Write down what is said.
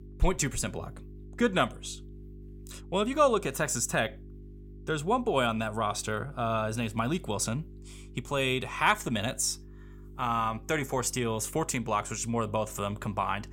percent block. Good numbers. Well, if you go look at Texas Tech, there's one boy on that roster. Uh, his name is Malik Wilson. He played half the minutes, um, 34 steals, 14 blocks, which is more than both of them combined.